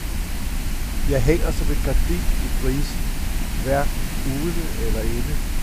Jeg hænger som et gardin i brisen, hverken ude eller inde,